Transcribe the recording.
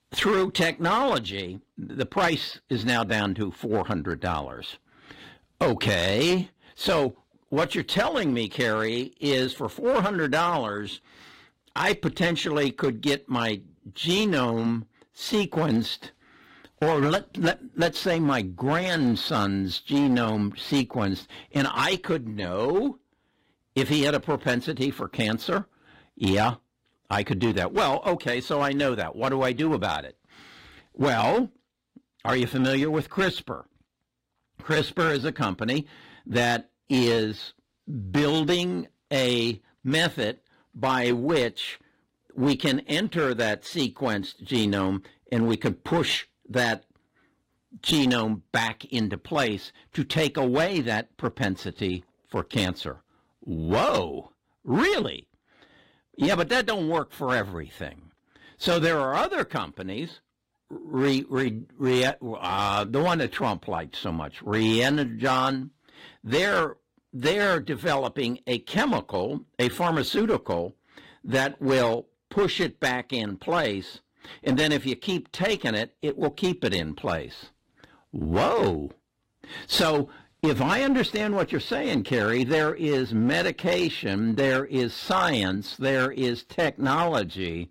through technology, the price is now down to four hundred dollars, okay, So what you're telling me, Carrie, is for four hundred dollars, I potentially could get my genome sequenced. Or let, let, let's say my grandson's genome sequenced, and I could know if he had a propensity for cancer. Yeah, I could do that. Well, okay, so I know that. What do I do about it? Well, are you familiar with CRISPR? CRISPR is a company that is building a method by which we can enter that sequenced genome and we can push. That genome back into place to take away that propensity for cancer. Whoa, really? Yeah, but that don't work for everything. So there are other companies. Re- Re- Re- uh, the one that Trump liked so much, Reanagen, they're they're developing a chemical, a pharmaceutical, that will push it back in place. And then, if you keep taking it, it will keep it in place. Whoa! So, if I understand what you're saying, Carrie, there is medication, there is science, there is technology